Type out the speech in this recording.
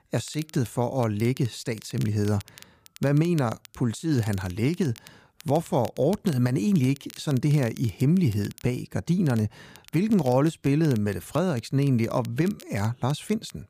er sigtet for at lægge statshemmeligheder. Hvad mener politiet, han har lægget? Hvorfor ordnede man egentlig ikke sådan det her i hemmelighed bag gardinerne? Hvilken rolle spillede Mette Frederiksen egentlig, og hvem er Lars Finsen?